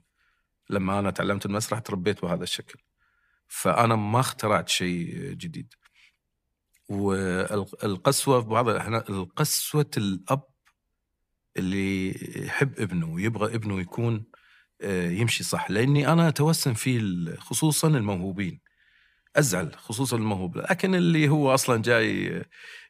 لما انا تعلمت المسرح تربيت بهذا الشكل فانا ما اخترعت شيء جديد والقسوه في بعض احنا القسوه الاب اللي يحب ابنه ويبغى ابنه يكون يمشي صح، لاني انا اتوسم فيه خصوصا الموهوبين. ازعل خصوصا الموهوب، لكن اللي هو اصلا جاي